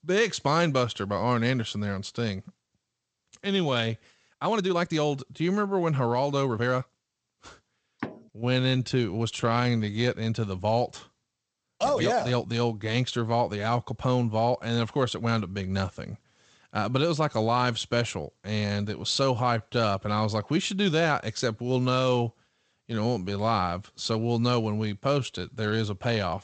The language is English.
Big spine buster by Arn Anderson there on Sting. Anyway, I want to do like the old do you remember when Geraldo Rivera went into, was trying to get into the vault? Oh yeah, old, the old the old gangster vault, the Al Capone vault, and then of course it wound up being nothing. Uh, but it was like a live special, and it was so hyped up. And I was like, we should do that. Except we'll know, you know, it won't be live, so we'll know when we post it. There is a